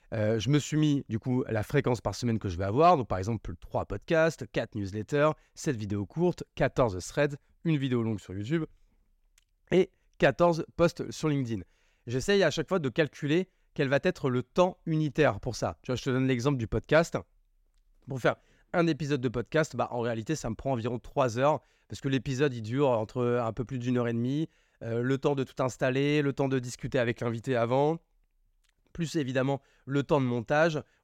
Euh, je me suis mis, du coup, la fréquence par semaine que je vais avoir. Donc, par exemple, 3 podcasts, 4 newsletters, 7 vidéos courtes, 14 threads, une vidéo longue sur YouTube et 14 posts sur LinkedIn. J'essaye à chaque fois de calculer quel va être le temps unitaire pour ça. Tu vois, Je te donne l'exemple du podcast. Pour faire un épisode de podcast, bah, en réalité, ça me prend environ 3 heures parce que l'épisode, il dure entre un peu plus d'une heure et demie. Euh, le temps de tout installer, le temps de discuter avec l'invité avant plus évidemment le temps de montage.